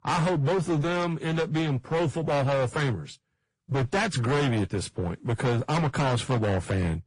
I hope both of them end up being Pro Football Hall of Famers. But that's gravy at this point because I'm a college football fan,